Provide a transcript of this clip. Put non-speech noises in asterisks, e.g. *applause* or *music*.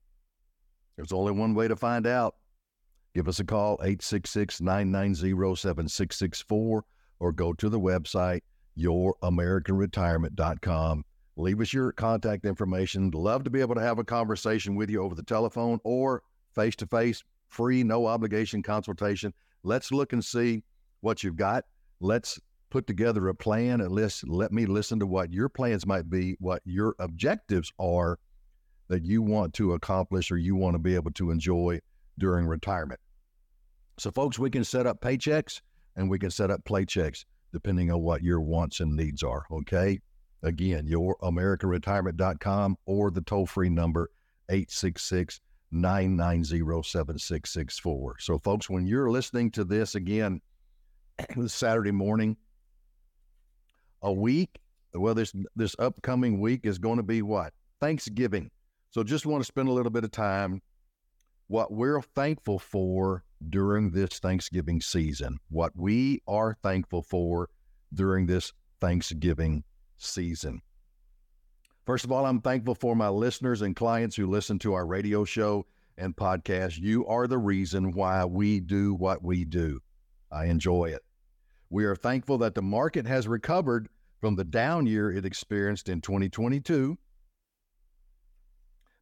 There's only one way to find out. Give us a call, 866 990 7664, or go to the website, youramericanretirement.com. Leave us your contact information. We'd love to be able to have a conversation with you over the telephone or face to face free, no-obligation consultation. Let's look and see what you've got. Let's put together a plan. At least let me listen to what your plans might be, what your objectives are that you want to accomplish or you want to be able to enjoy during retirement. So, folks, we can set up paychecks, and we can set up playchecks, depending on what your wants and needs are, okay? Again, your retirement.com or the toll-free number, 866- Nine nine zero seven six six four. So folks, when you're listening to this again *clears throat* Saturday morning, a week, well, this this upcoming week is going to be what? Thanksgiving. So just want to spend a little bit of time what we're thankful for during this Thanksgiving season, what we are thankful for during this Thanksgiving season. First of all, I'm thankful for my listeners and clients who listen to our radio show and podcast. You are the reason why we do what we do. I enjoy it. We are thankful that the market has recovered from the down year it experienced in 2022